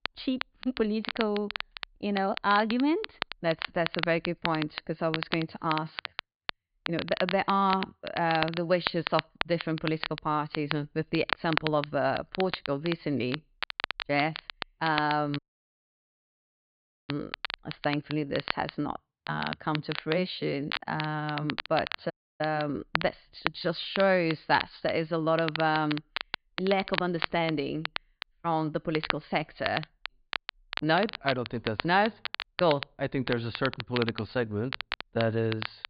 cheap political, you know, argument. That's, that's a very good point, because I was going to ask, you know, th- there are uh, the wishes of different political parties with the example of uh, Portugal recently, Jeff, um, thankfully this has not uh, come to fruition, um, but um, that just shows that there is a lot of um, lack of understanding. On the political sector, nope. I don't think that's nice nope. Cool. I think there's a certain political segment that is